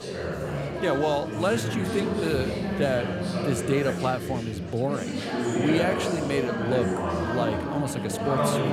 Yeah, well, lest you think the, that this data platform is boring, we actually made it look. Like almost like a sports